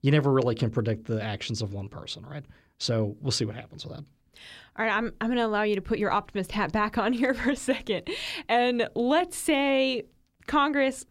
you never really can predict the actions of one person, right? So we'll see what happens with that. All right. I'm, I'm going to allow you to put your optimist hat back on here for a second. And let's say Congress,